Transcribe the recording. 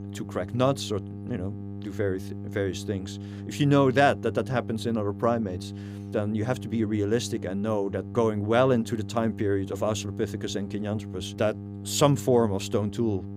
to crack nuts or you know do various various things if you know that that that happens in other primates then you have to be realistic and know that going well into the time period of australopithecus and kenyanthropus that some form of stone tool